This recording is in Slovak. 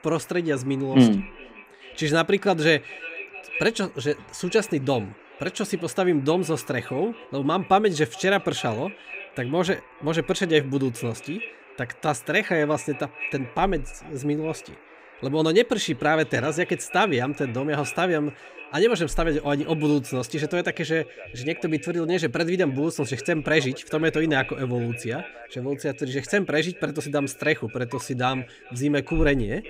prostredia z minulosti. Mm. Čiže napríklad, že, prečo, že súčasný dom, prečo si postavím dom so strechou, lebo mám pamäť, že včera pršalo, tak môže, môže pršať aj v budúcnosti, tak tá strecha je vlastne tá, ten pamäť z minulosti. Lebo ono neprší práve teraz, ja keď staviam ten dom, ja ho staviam a nemôžem stavať ani o budúcnosti. Že to je také, že, že niekto by tvrdil, nie, že predvídam budúcnosť, že chcem prežiť, v tom je to iné ako evolúcia. Že evolúcia že chcem prežiť, preto si dám strechu, preto si dám v zime kúrenie.